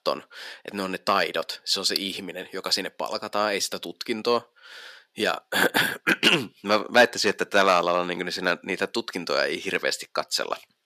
ton, että ne on ne taidot, se on se ihminen, joka sinne palkataan, ei sitä tutkintoa ja mä väittäisin, että tällä alalla niin kuin siinä, niitä tutkintoja ei hirveästi katsella